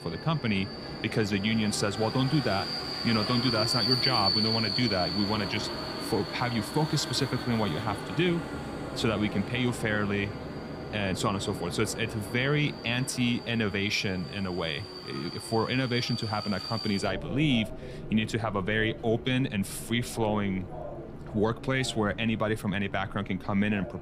for the company because the union says well don't do that you know don't do that that's not your job we don't want to do that we want to just fo- have you focus specifically on what you have to do so that we can pay you fairly and so on and so forth so it's it's very anti innovation in a way for innovation to happen at companies i believe you need to have a very open and free flowing Workplace where anybody from any background can come in and